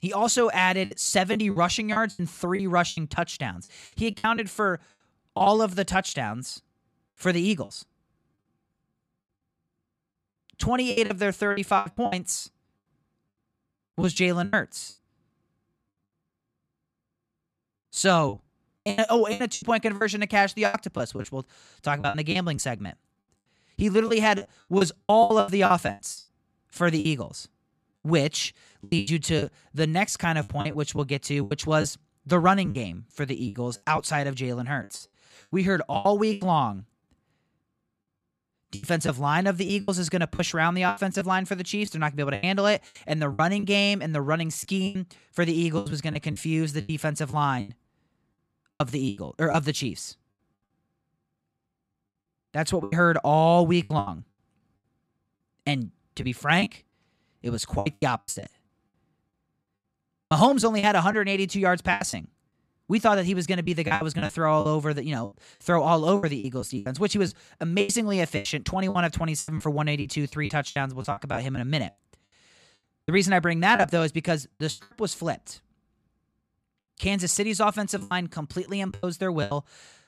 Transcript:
He also added 70 rushing yards and three rushing touchdowns. He accounted for all of the touchdowns for the Eagles. 28 of their 35 points was Jalen Hurts. So and a oh and a two point conversion to cash the octopus, which we'll talk about in the gambling segment. He literally had was all of the offense for the Eagles. Which leads you to the next kind of point which we'll get to, which was the running game for the Eagles outside of Jalen Hurts. We heard all week long defensive line of the eagles is going to push around the offensive line for the chiefs they're not going to be able to handle it and the running game and the running scheme for the eagles was going to confuse the defensive line of the eagle or of the chiefs that's what we heard all week long and to be frank it was quite the opposite mahomes only had 182 yards passing we thought that he was going to be the guy who was going to throw all over the, you know throw all over the Eagles defense which he was amazingly efficient 21 of 27 for 182 3 touchdowns we'll talk about him in a minute the reason i bring that up though is because the script was flipped Kansas City's offensive line completely imposed their will